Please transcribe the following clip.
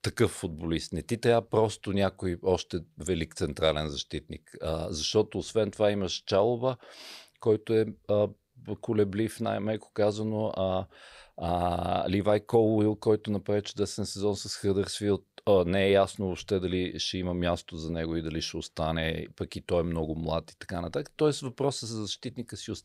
такъв футболист, не ти трябва просто някой още велик централен защитник, а, защото освен това имаш Чалова, който е а, колеблив най-меко казано, а, а, Ливай Колуил, който направи че десен сезон с Хъдърсвилд не е ясно още дали ще има място за него и дали ще остане, пък и той е много млад и така нататък. Тоест въпросът за защитника си